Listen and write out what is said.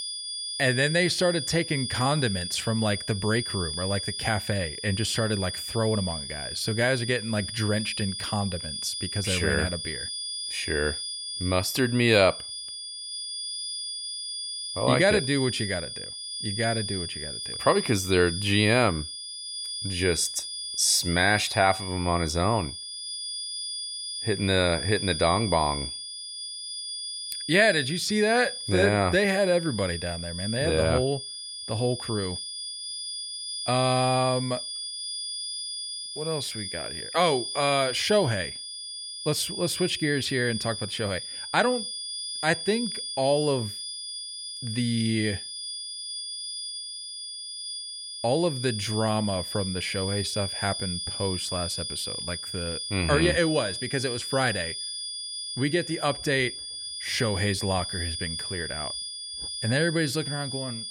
and then they started taking condiments from like the break room or like the cafe and just started like throwing them on guys. So guys are getting like drenched in condiments because they sure. ran out of beer. Sure. Mustered me up. I you like got to do what you got to do. You got to do what you got to do. Probably because their GM just smashed half of them on his own, hitting the hitting the dong bong. Yeah, did you see that? Yeah. They, they had everybody down there, man. They had yeah. the whole the whole crew. Um, what else we got here? Oh, uh Shohei. Let's let's switch gears here and talk about the Shohei. I don't. I think all of the. All of the drama from the Shohei stuff happened post-last episode. Like the mm-hmm. or yeah, it was because it was Friday. We get the update, Shohei's locker has been cleared out. And then everybody's looking around going,